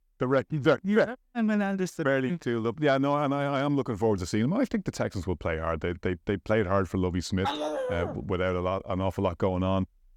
the red yeah and just too look yeah no and I I am looking forward to seeing them I think the Texans will play hard they they, they played hard for Lovey Smith uh, without a lot an awful lot going on